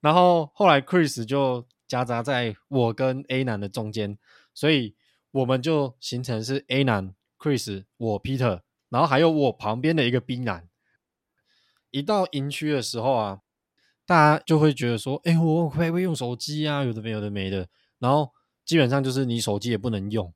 然后后来 Chris 就夹杂在我跟 A 男的中间，所以我们就形成是 A 男、Chris、我 Peter，然后还有我旁边的一个 B 男。一到营区的时候啊，大家就会觉得说：“哎、欸，我会不会用手机啊？有的没有的没的。”然后基本上就是你手机也不能用